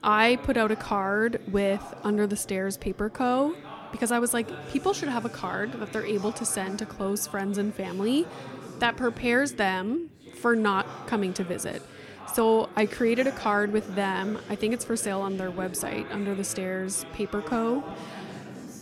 I put out a card with Under the Stairs Paper Co. because I was like, people should have a card that they're able to send to close friends and family that prepares them for not coming to visit. So, I created a card with them. I think it's for sale on their website under the stairs, Paper Co.